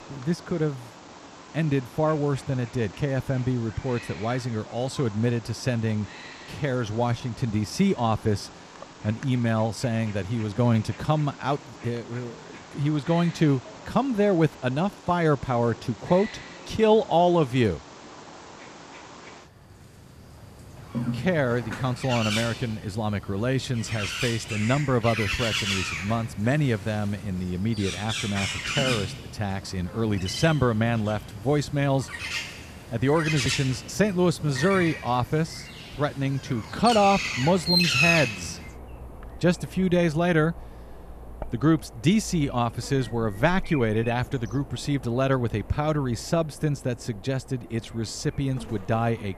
This could have ended far worse than it did. KFMB reports that Weisinger also admitted to sending cares Washington, D.C. office. An email saying that he was going to come out, uh, he was going to come there with enough firepower to, quote, kill all of you. CARE, the Council on American Islamic Relations, has faced a number of other threats in recent months, many of them in the immediate aftermath of terrorist attacks. In early December, a man left voicemails at the organization's St. Louis, Missouri office, threatening to cut off Muslims' heads. Just a few days later, the group's DC offices were evacuated after the group received a letter with a powdery substance that suggested its recipients would die a